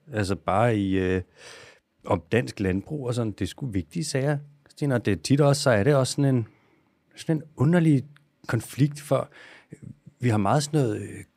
altså bare i øh, om dansk landbrug og sådan, det skulle vigtige sager og det er tit også, så er det også sådan en, sådan en underlig konflikt, for vi har meget sådan noget